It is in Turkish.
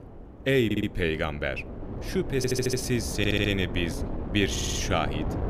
Ey Peygamber! Şüphesiz seni biz bir şahit,